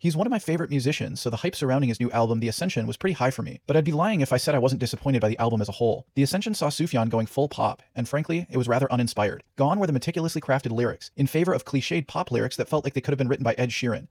he's one of my favorite musicians so the hype surrounding his new album the ascension was pretty high for me but i'd be lying if i said i wasn't disappointed by the album as a whole the ascension saw sufjan going full pop and frankly it was rather uninspired gone were the meticulously crafted lyrics in favor of cliched pop lyrics that felt like they could have been written by ed sheeran